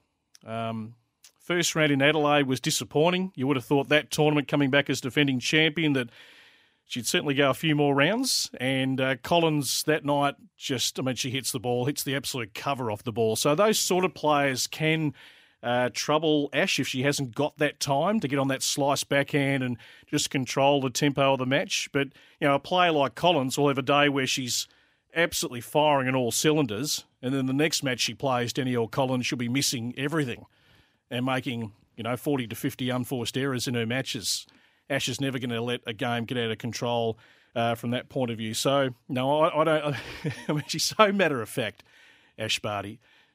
first round in Adelaide was disappointing. You would have thought that tournament coming back as defending champion that She'd certainly go a few more rounds. And uh, Collins that night just, I mean, she hits the ball, hits the absolute cover off the ball. So those sort of players can uh, trouble Ash if she hasn't got that time to get on that slice backhand and just control the tempo of the match. But, you know, a player like Collins will have a day where she's absolutely firing in all cylinders. And then the next match she plays, Danielle Collins, she'll be missing everything and making, you know, 40 to 50 unforced errors in her matches. Ash is never going to let a game get out of control uh, from that point of view. So, no, I, I don't – I mean, she's so matter-of-fact, Ash Barty.